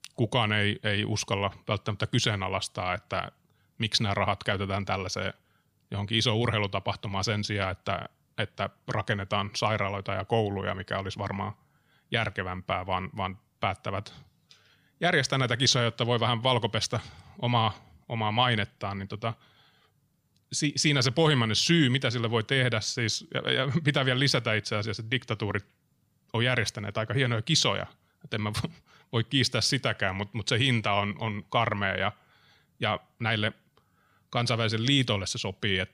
Kukaan ei, ei uskalla välttämättä kyseenalaistaa, että miksi nämä rahat käytetään tällaiseen johonkin iso urheilutapahtumaan sen sijaan, että, että rakennetaan sairaaloita ja kouluja, mikä olisi varmaan järkevämpää, vaan, vaan päättävät järjestää näitä kisoja, jotta voi vähän valkopesta omaa, omaa mainettaan. Niin tota, si, siinä se pohjimmainen syy, mitä sillä voi tehdä, siis ja, ja pitää vielä lisätä itse asiassa, että diktatuurit on järjestäneet aika hienoja kisoja, et en mä voi kiistää sitäkään, mutta mut se hinta on, on karmea ja, ja näille kansainvälisen liitolle se sopii,